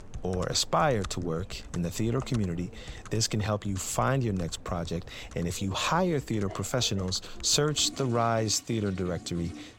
or aspire to work in the theater community, this can help you find your next project. And if you hire theater professionals, search the Rise Theater directory